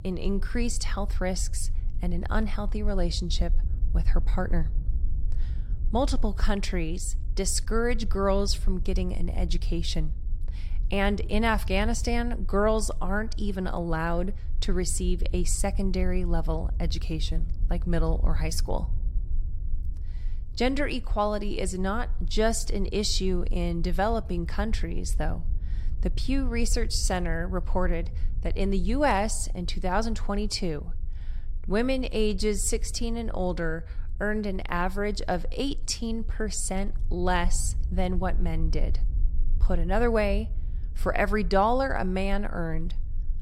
in increased health risks and an unhealthy relationship with her partner. Multiple countries discourage girls from getting an education. And in Afghanistan, girls aren't even allowed to receive a secondary level education, like middle or high school. Gender equality is not just an issue in developing countries, though. The Pew Research Center reported that in the US in 2022, women ages 16 and older earned an average of 18% less than what men did. Put another way, for every dollar a man earned,